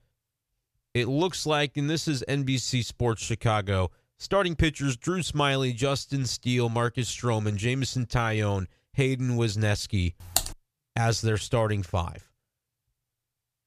it looks like and this is NBC Sports Chicago, starting pitchers Drew Smiley, Justin Steele, Marcus Stroman, Jameson Tyone, Hayden Wisneski as their starting five.